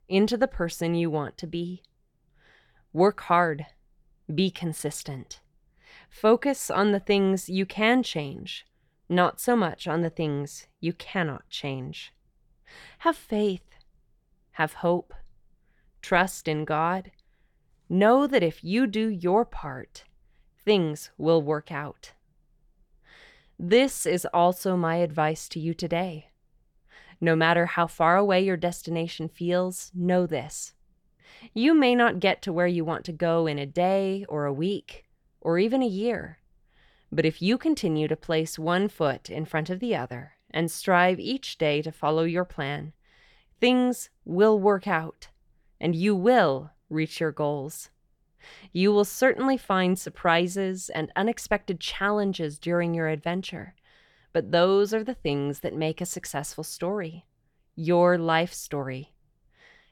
into the person you want to be. Work hard, be consistent. Focus on the things you can change, not so much on the things you cannot change. Have faith, have hope. Trust in God, know that if you do your part, things will work out. This is also my advice to you today. No matter how far away your destination feels, know this. You may not get to where you want to go in a day or a week or even a year, but if you continue to place one foot in front of the other and strive each day to follow your plan, things will work out and you will reach your goals you will certainly find surprises and unexpected challenges during your adventure but those are the things that make a successful story your life story